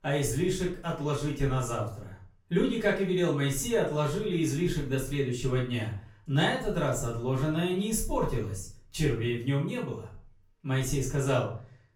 а излишек отложите на завтра». Люди, как и велел Моисей, отложили излишек до следующего дня. На этот раз отложенное не испортилось, червей в нем не было. Моисей сказал